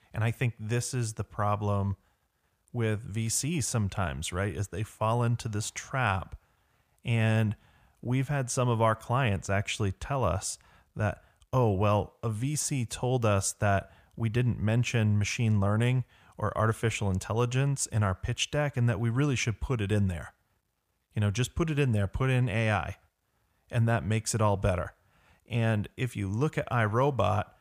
and i think this is the problem with vc sometimes right is they fall into this trap and We've had some of our clients actually tell us that, oh, well, a VC told us that we didn't mention machine learning or artificial intelligence in our pitch deck and that we really should put it in there. You know, just put it in there, put in AI, and that makes it all better. And if you look at iRobot,